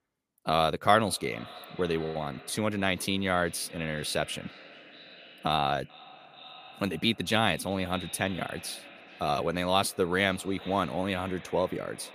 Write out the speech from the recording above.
uh the cardinals game where they won 219 yards and an interception uh when they beat the giants only 110 yards uh when they lost to the rams week one only 112 yards